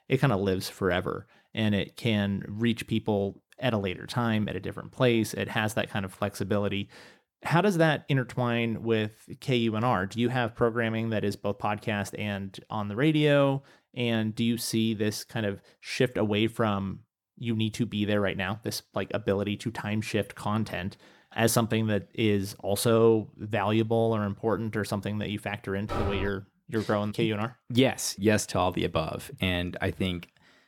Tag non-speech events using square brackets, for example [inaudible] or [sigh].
it kind of lives forever, and it can reach people at a later time, at a different place. It has that kind of flexibility. How does that intertwine with KUNR? Do you have programming that is both podcast and on the radio? And do you see this kind of shift away from? You need to be there right now. This like ability to time shift content as something that is also valuable or important or something that you factor into the way you're you're growing KUNR. [laughs] yes, yes to all the above, and I think